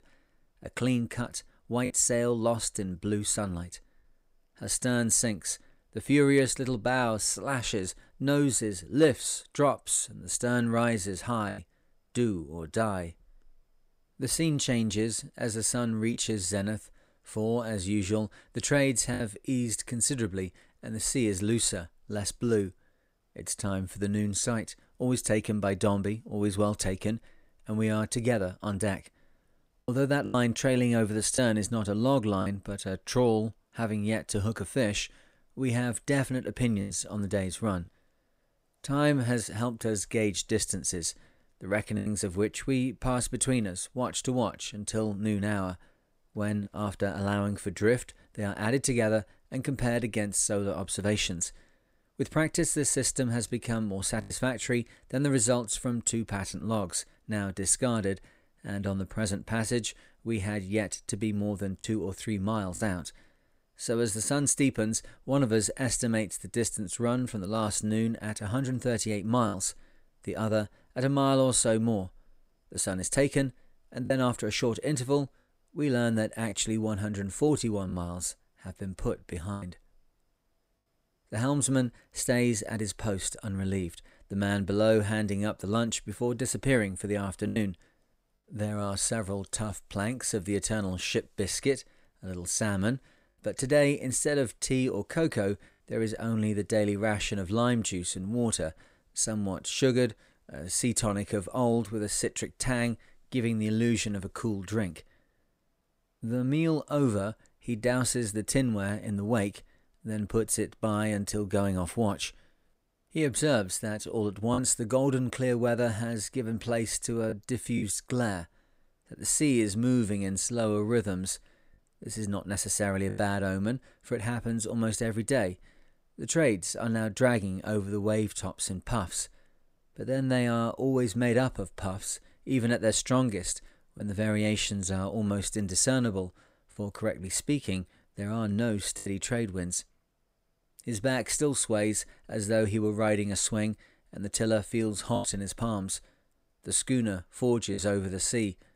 a clean cut, white sail lost in blue sunlight. Her stern sinks, the furious little bow slashes, noses, lifts, drops, and the stern rises high, do or die. The scene changes as the sun reaches zenith, for, as usual, the trades have eased considerably and the sea is looser, less blue. It's time for the noon sight, always taken by Dombey, always well taken, and we are together on deck. Although that line trailing over the stern is not a log line but a trawl having yet to hook a fish, we have definite opinions on the day's run. Time has helped us gauge distances. The reckonings of which we pass between us, watch to watch, until noon hour, when, after allowing for drift, they are added together and compared against solar observations. With practice, this system has become more satisfactory than the results from two patent logs, now discarded, and on the present passage, we had yet to be more than two or three miles out. So, as the sun steepens, one of us estimates the distance run from the last noon at 138 miles, the other at a mile or so more. The sun is taken, and then after a short interval, we learn that actually 141 miles have been put behind. The helmsman stays at his post unrelieved, the man below handing up the lunch before disappearing for the afternoon. There are several tough planks of the eternal ship biscuit, a little salmon, but today instead of tea or cocoa, there is only the daily ration of lime juice and water, somewhat sugared. A sea tonic of old with a citric tang, giving the illusion of a cool drink. The meal over, he douses the tinware in the wake, then puts it by until going off watch. He observes that all at once the golden clear weather has given place to a diffused glare, that the sea is moving in slower rhythms. This is not necessarily a bad omen, for it happens almost every day. The trades are now dragging over the wave tops in puffs. But then they are always made up of puffs, even at their strongest, when the variations are almost indiscernible, for, correctly speaking, there are no steady trade winds. His back still sways as though he were riding a swing, and the tiller feels hot in his palms. The schooner forges over the sea,